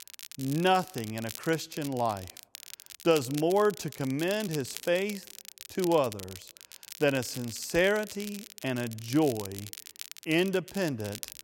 nothing in a Christian life does more to commend his faith to others. Than a sincerity and a joy independent